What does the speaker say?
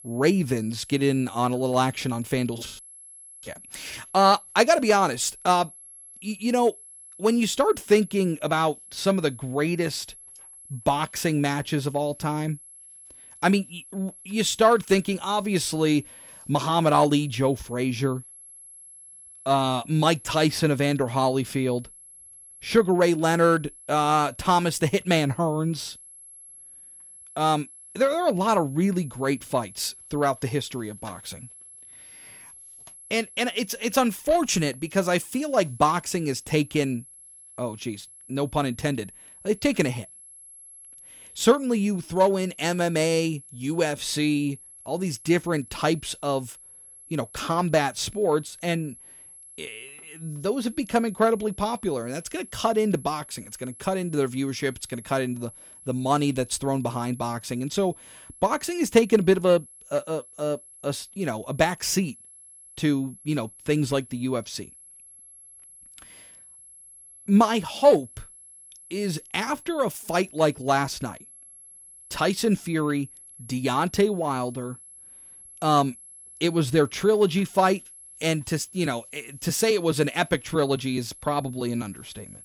Get in on a little action on Fanduel's. Yeah. Uh, I got to be honest, uh, y- you know, when you start thinking about some of the greatest boxing matches of all time, I mean, y- you start thinking, obviously, Muhammad Ali, Joe Frazier, uh, Mike Tyson, Evander Holyfield, Sugar Ray Leonard, uh, Thomas the Hitman Hearns. Um, there are a lot of really great fights throughout the history of boxing. And, and it's it's unfortunate because I feel like boxing has taken, oh, jeez, no pun intended, they've taken a hit. Certainly you throw in MMA, UFC, all these different types of, you know, combat sports, and it, those have become incredibly popular. And that's going to cut into boxing. It's going to cut into their viewership. It's going to cut into the, the money that's thrown behind boxing. And so boxing has taken a bit of a, a, a, a you know, a back backseat to, you know, things like the UFC. My hope is after a fight like last night, Tyson Fury Deontay Wilder, um it was their trilogy fight and to, you know, to say it was an epic trilogy is probably an